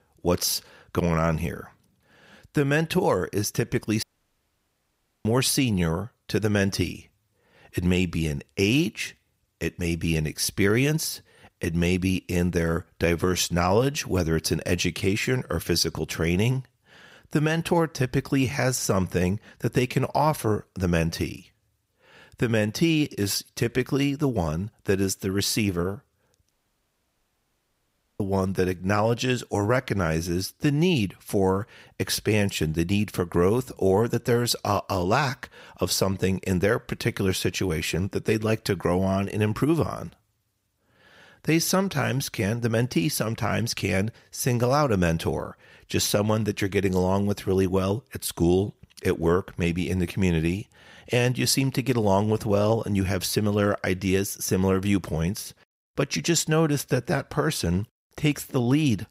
what's going on here the mentor is typically more senior to the mentee it may be an age it may be an experience it may be in their diverse knowledge whether it's in education or physical training the mentor typically has something that they can offer the mentee the mentee is typically the one that is the receiver, the the one that acknowledges or recognizes the need for expansion, the need for growth, or that there's a, a lack of something in their particular situation that they'd like to grow on and improve on. They sometimes can, the mentee sometimes can single out a mentor, just someone that you're getting along with really well at school. At work, maybe in the community, and you seem to get along with well, and you have similar ideas, similar viewpoints. But you just notice that that person takes the lead